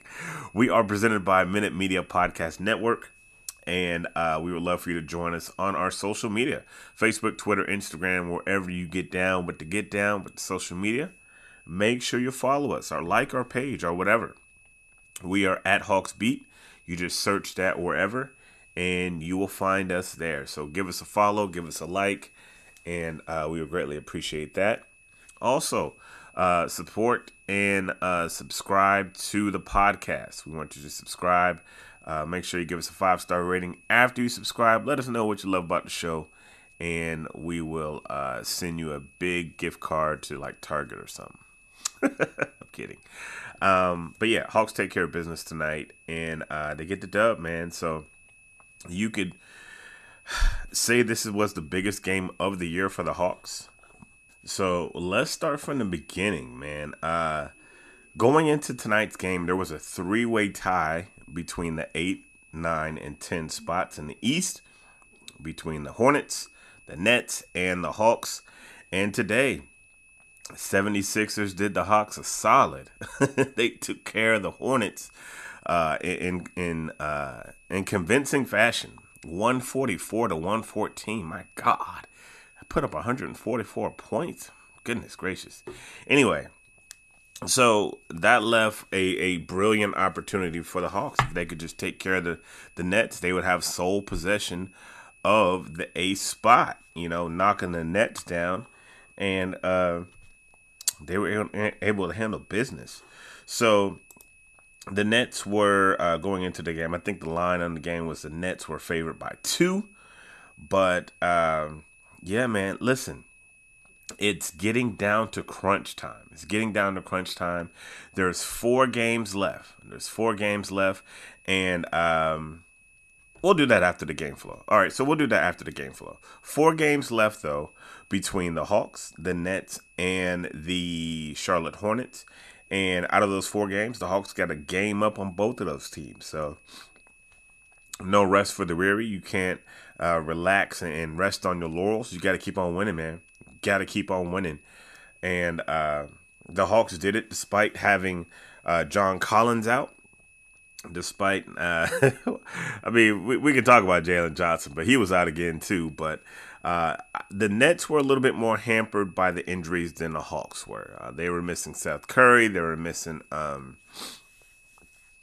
We are presented by Minute Media Podcast Network, and uh, we would love for you to join us on our social media: Facebook, Twitter, Instagram, wherever you get down But to get down with the social media. Make sure you follow us, or like our page, or whatever. We are at Hawks Beat. You just search that wherever, and you will find us there. So give us a follow, give us a like, and uh, we will greatly appreciate that. Also uh support and uh subscribe to the podcast we want you to subscribe uh make sure you give us a five star rating after you subscribe let us know what you love about the show and we will uh send you a big gift card to like target or something i'm kidding um but yeah hawks take care of business tonight and uh they get the dub man so you could say this was the biggest game of the year for the hawks so let's start from the beginning man uh going into tonight's game there was a three-way tie between the eight nine and ten spots in the east between the hornets the nets and the Hawks and today 76ers did the Hawks a solid. they took care of the hornets uh, in in uh, in convincing fashion 144 to 114. my god put up 144 points goodness gracious anyway so that left a a brilliant opportunity for the hawks if they could just take care of the the nets they would have sole possession of the ace spot you know knocking the nets down and uh they were able, able to handle business so the nets were uh going into the game i think the line on the game was the nets were favored by two but um yeah, man. Listen, it's getting down to crunch time. It's getting down to crunch time. There's four games left. There's four games left, and um, we'll do that after the game flow. All right. So we'll do that after the game flow. Four games left though between the Hawks, the Nets, and the Charlotte Hornets. And out of those four games, the Hawks got a game up on both of those teams. So no rest for the weary. You can't. Uh, relax and rest on your laurels. You got to keep on winning, man. Got to keep on winning, and uh, the Hawks did it despite having uh, John Collins out. Despite, uh, I mean, we we can talk about Jalen Johnson, but he was out again too. But uh, the Nets were a little bit more hampered by the injuries than the Hawks were. Uh, they were missing Seth Curry. They were missing um.